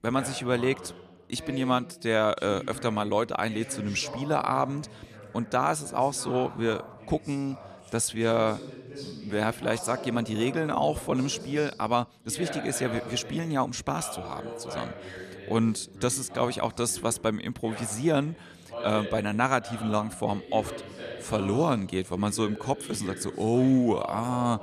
wenn man sich überlegt, ich bin jemand, der äh, öfter mal Leute einlädt zu einem Spieleabend. Und da ist es auch so, wir gucken dass wir, wer vielleicht sagt, jemand, die Regeln auch von einem Spiel, aber das Wichtige ist ja, wir spielen ja, um Spaß zu haben zusammen. Und das ist, glaube ich, auch das, was beim Improvisieren äh, bei einer narrativen Langform oft verloren geht, weil man so im Kopf ist und sagt so, oh, ah,